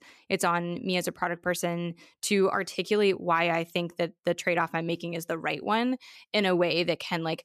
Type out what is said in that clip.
it's on me as a product person to articulate why i think that the trade-off i'm making is the right one in a way that can like